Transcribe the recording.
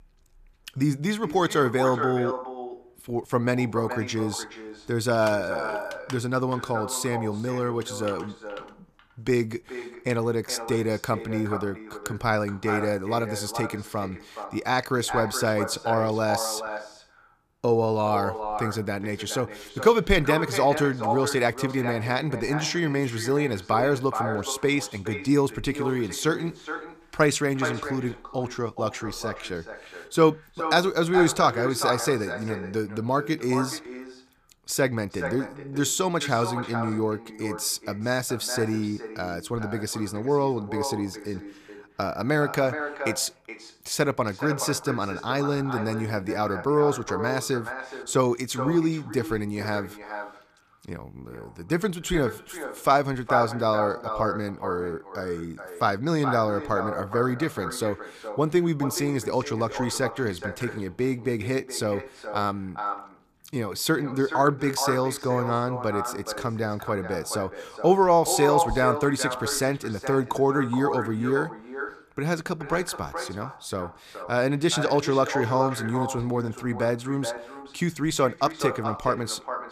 these reports are available for from many brokerages there's a there's another one called samuel miller which is a big analytics data company where they're compiling data a lot of this is taken from the Acris websites rls olr things of that nature so the covid pandemic has altered real estate activity in manhattan but the industry remains resilient as buyers look for more space and good deals particularly in certain price ranges including ultra luxury sector so as, as we always talk i always i say that you know the the market is segmented. There, there's so much housing in New York. It's a massive city. Uh, it's one of the biggest cities in the world with the biggest cities in uh, America. It's set up on a grid system on an Island. And then you have the outer boroughs, which are massive. So it's really different. And you have, you know, the, the difference between a $500,000 apartment or a $5 million apartment are very different. So one thing we've been seeing is the ultra luxury sector has been taking a big, big hit. So, um, you know certain there are big sales going on but it's it's come down quite a bit so overall sales were down 36% in the third quarter year over year but it has a couple bright spots you know so uh, in addition to ultra luxury homes and units with more than three bedrooms q3 saw an uptick of an apartment's